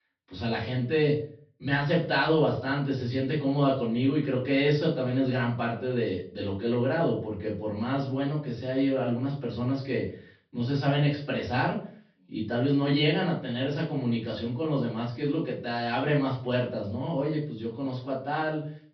pues a la gente... Me ha aceptado bastante, se siente cómoda conmigo y creo que eso también es gran parte de, de lo que he logrado, porque por más bueno que sea, hay algunas personas que no se saben expresar y tal vez no llegan a tener esa comunicación con los demás, que es lo que te abre más puertas, ¿no? Oye, pues yo conozco a tal,